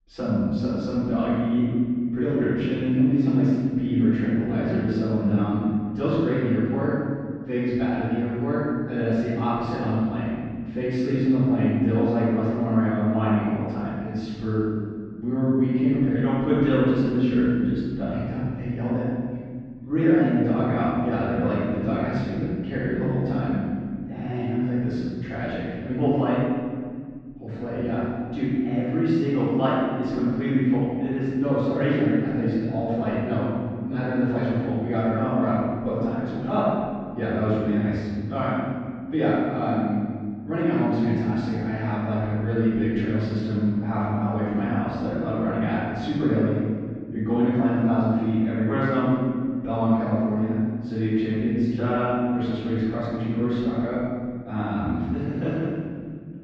some, some, some doggy Dil- prescription. You'll Dil- need some like beaver tranquilizer to settle him down. Dill's great in the airport. Fig's bad in the airport and then that's the opposite on the plane Fig sleeps on the plane Dill's like rustling around whining all the whole time and it's super. we were we came prepared you don't put Dill just in the shirt and just done they, they yelled at me really the dog out yeah they were like the dog has to be in the carrier the whole time I was like this is tragic I mean full flight whole flight yeah dude every single flight is completely full it is no sorry, sorry. I thought you said all flight no neither of the flights were full we got our oh. own row both times which oh. is good yeah that was really nice all right but yeah um, running at home is fantastic i have like a really big trail system half a mile away from my house that i love running at it's super hilly you're going to climb a thousand feet everywhere home? belmont california city of champions shout in- out crystal springs cross country course stock up um,